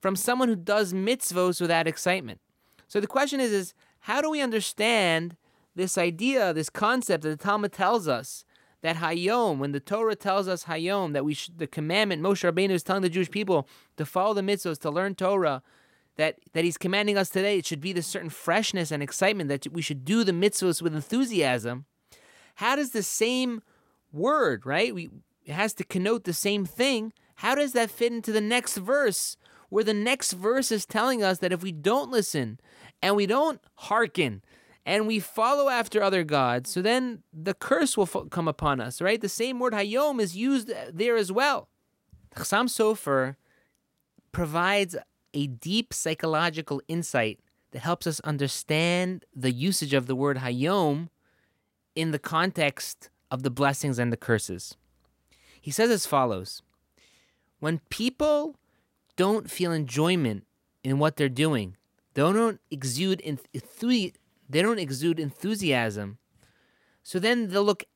from someone who does mitzvos without excitement. So the question is is how do we understand this idea, this concept that the Talmud tells us that Hayom, when the Torah tells us Hayom, that we should the commandment Moshe Rabbeinu is telling the Jewish people to follow the mitzvos, to learn Torah, that that he's commanding us today, it should be this certain freshness and excitement that we should do the mitzvos with enthusiasm. How does the same word, right? We it has to connote the same thing. How does that fit into the next verse where the next verse is telling us that if we don't listen and we don't hearken, and we follow after other gods, so then the curse will fo- come upon us, right? The same word hayom is used there as well. Chassam Sofer provides a deep psychological insight that helps us understand the usage of the word hayom in the context of the blessings and the curses. He says as follows, when people don't feel enjoyment in what they're doing, they don't exude enthusiasm, enth- enth- they don't exude enthusiasm so then they'll look